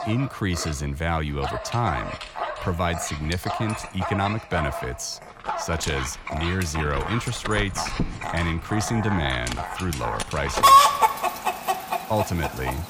increases in value over time provides significant economic benefits such as near zero interest rates and increasing demand through lower prices. Ultimately,